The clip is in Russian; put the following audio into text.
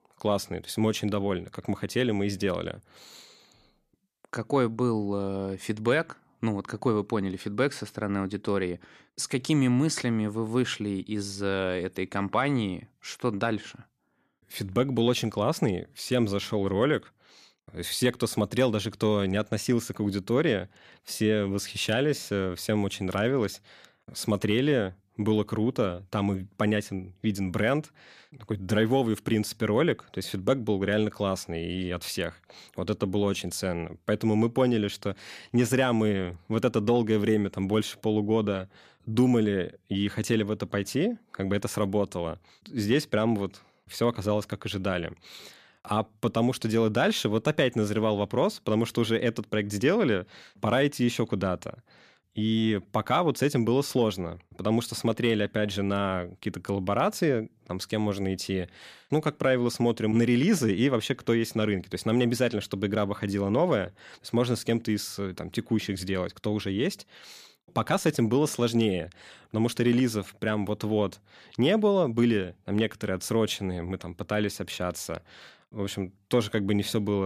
классные, то есть мы очень довольны, как мы хотели, мы и сделали. Какой был фидбэк, ну вот какой вы поняли фидбэк со стороны аудитории, с какими мыслями вы вышли из этой компании, что дальше? Фидбэк был очень классный, всем зашел ролик. Все, кто смотрел, даже кто не относился к аудитории, все восхищались, всем очень нравилось. Смотрели, было круто, там и понятен, виден бренд. Такой драйвовый, в принципе, ролик. То есть фидбэк был реально классный и от всех. Вот это было очень ценно. Поэтому мы поняли, что не зря мы вот это долгое время, там больше полугода думали и хотели в это пойти, как бы это сработало. Здесь прям вот все оказалось, как ожидали. А потому что делать дальше, вот опять назревал вопрос, потому что уже этот проект сделали, пора идти еще куда-то. И пока вот с этим было сложно, потому что смотрели, опять же, на какие-то коллаборации, там, с кем можно идти. Ну, как правило, смотрим на релизы и вообще, кто есть на рынке. То есть нам не обязательно, чтобы игра выходила новая, то есть можно с кем-то из там, текущих сделать, кто уже есть. Пока с этим было сложнее, потому что релизов прям вот-вот не было. Были там, некоторые отсроченные, мы там пытались общаться. В общем, тоже как бы не все